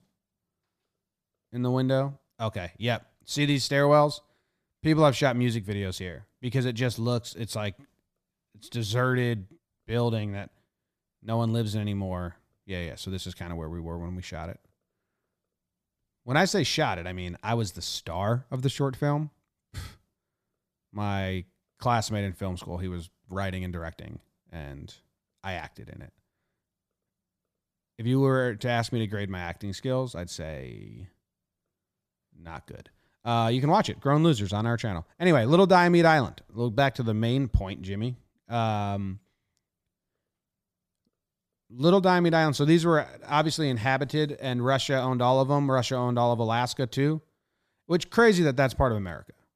in the window okay yep see these stairwells People have shot music videos here because it just looks it's like it's deserted building that no one lives in anymore. Yeah, yeah, so this is kind of where we were when we shot it. When I say shot it, I mean I was the star of the short film. my classmate in film school, he was writing and directing and I acted in it. If you were to ask me to grade my acting skills, I'd say not good. Uh, you can watch it grown losers on our channel anyway little diomede island look back to the main point jimmy um, little diomede island so these were obviously inhabited and russia owned all of them russia owned all of alaska too which crazy that that's part of america